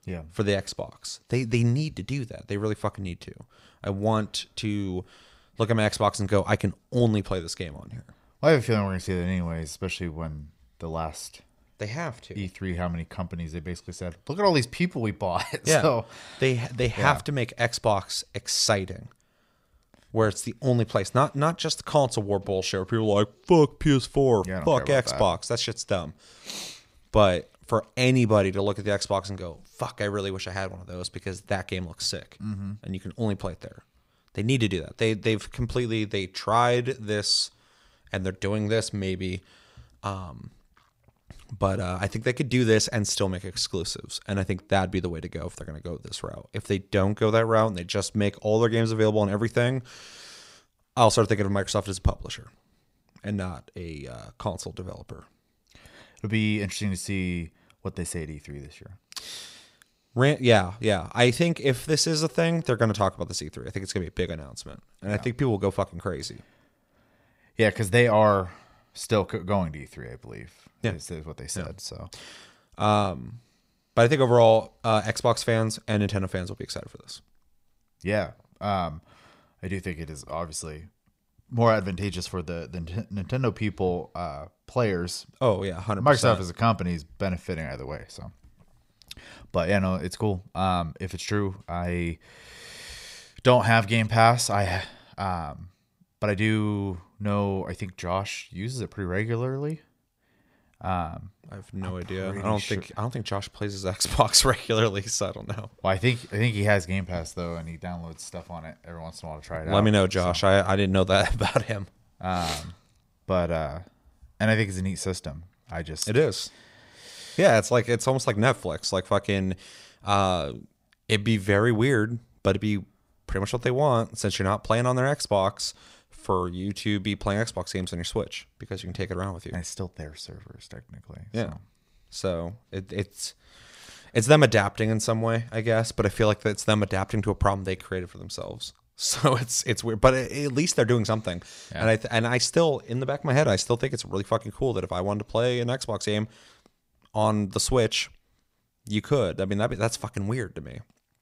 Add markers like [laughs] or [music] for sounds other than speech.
yeah for the Xbox. They they need to do that. They really fucking need to. I want to look at my Xbox and go, I can only play this game on here. Well, I have a feeling we're gonna see that anyways, especially when the last. They have to. E3, how many companies they basically said, look at all these people we bought. [laughs] so yeah. they they yeah. have to make Xbox exciting. Where it's the only place. Not not just the console war bullshit where people are like, fuck PS4, yeah, fuck Xbox. That. that shit's dumb. But for anybody to look at the Xbox and go, fuck, I really wish I had one of those because that game looks sick. Mm-hmm. And you can only play it there. They need to do that. They they've completely they tried this and they're doing this maybe. Um but uh, I think they could do this and still make exclusives. And I think that'd be the way to go if they're going to go this route. If they don't go that route and they just make all their games available and everything, I'll start thinking of Microsoft as a publisher and not a uh, console developer. It'll be interesting to see what they say at E3 this year. Ran- yeah, yeah. I think if this is a thing, they're going to talk about the E3. I think it's going to be a big announcement. And yeah. I think people will go fucking crazy. Yeah, because they are... Still going to E3, I believe. Yeah, this is what they said. Yeah. So, um, but I think overall, uh, Xbox fans and Nintendo fans will be excited for this. Yeah. Um, I do think it is obviously more advantageous for the, the Nintendo people, uh, players. Oh, yeah. 100%. Microsoft as a company is benefiting either way. So, but you yeah, know, it's cool. Um, if it's true, I don't have Game Pass. I, um, but I do know. I think Josh uses it pretty regularly. Um, I have no idea. I don't sure. think. I don't think Josh plays his Xbox regularly, so I don't know. Well, I think. I think he has Game Pass though, and he downloads stuff on it every once in a while to try it Let out. Let me know, so. Josh. I I didn't know that about him. Um, but uh, and I think it's a neat system. I just it is. Yeah, it's like it's almost like Netflix. Like fucking, uh, it'd be very weird, but it'd be pretty much what they want since you're not playing on their Xbox. For you to be playing Xbox games on your Switch because you can take it around with you. And It's still their servers, technically. Yeah. So, so it, it's it's them adapting in some way, I guess. But I feel like it's them adapting to a problem they created for themselves. So it's it's weird. But at least they're doing something. Yeah. And I th- and I still in the back of my head, I still think it's really fucking cool that if I wanted to play an Xbox game on the Switch, you could. I mean, that'd be, that's fucking weird to me.